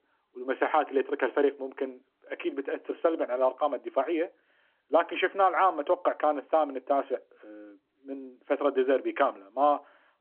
والمساحات اللي يتركها الفريق ممكن اكيد بتاثر سلبا على الارقام الدفاعيه لكن شفناه العام متوقع كان الثامن التاسع من فتره ديزيربي كامله ما